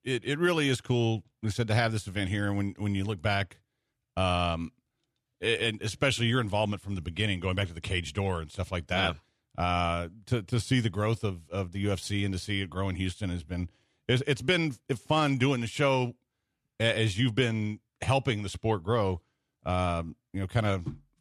it it really is cool. We said to have this event here, and when when you look back, um, and especially your involvement from the beginning, going back to the cage door and stuff like that, yeah. uh, to to see the growth of of the UFC and to see it grow in Houston has been it's, it's been fun doing the show, as you've been helping the sport grow. Um, you know, kind of